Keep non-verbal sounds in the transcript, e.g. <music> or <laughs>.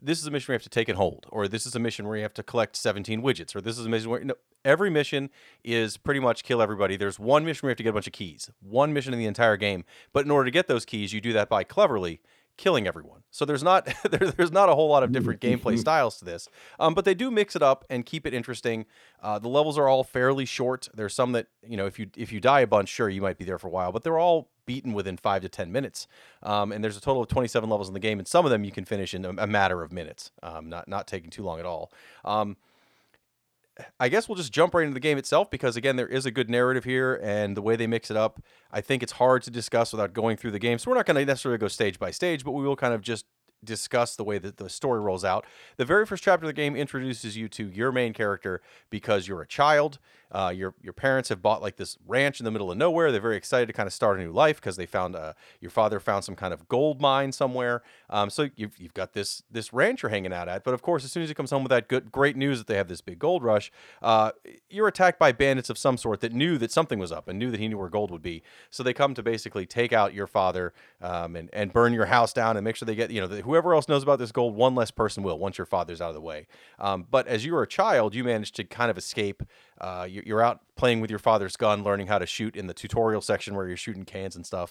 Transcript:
this is a mission where you have to take and hold or this is a mission where you have to collect 17 widgets or this is a mission where no. every mission is pretty much kill everybody there's one mission where you have to get a bunch of keys one mission in the entire game but in order to get those keys you do that by cleverly killing everyone so there's not <laughs> there's not a whole lot of different <laughs> gameplay styles to this um, but they do mix it up and keep it interesting uh, the levels are all fairly short there's some that you know if you if you die a bunch sure you might be there for a while but they're all beaten within five to ten minutes um, and there's a total of 27 levels in the game and some of them you can finish in a matter of minutes um, not not taking too long at all um, I guess we'll just jump right into the game itself because, again, there is a good narrative here, and the way they mix it up, I think it's hard to discuss without going through the game. So, we're not going to necessarily go stage by stage, but we will kind of just discuss the way that the story rolls out. The very first chapter of the game introduces you to your main character because you're a child. Uh your your parents have bought like this ranch in the middle of nowhere. They're very excited to kind of start a new life because they found uh, your father found some kind of gold mine somewhere. Um so you've you've got this this ranch you're hanging out at. But of course, as soon as he comes home with that good great news that they have this big gold rush, uh, you're attacked by bandits of some sort that knew that something was up and knew that he knew where gold would be. So they come to basically take out your father um, and and burn your house down and make sure they get, you know, that whoever else knows about this gold, one less person will, once your father's out of the way. Um, but as you were a child, you managed to kind of escape uh, you're out playing with your father's gun, learning how to shoot in the tutorial section where you're shooting cans and stuff,